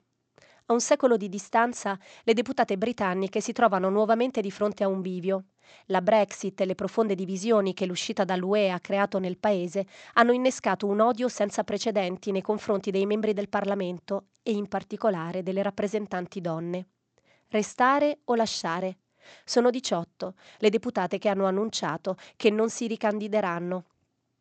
A un secolo di distanza le deputate britanniche si trovano nuovamente di fronte a un bivio. La Brexit e le profonde divisioni che l'uscita dall'UE ha creato nel Paese hanno innescato un odio senza precedenti nei confronti dei membri del Parlamento e in particolare delle rappresentanti donne. Restare o lasciare? Sono 18 le deputate che hanno annunciato che non si ricandideranno.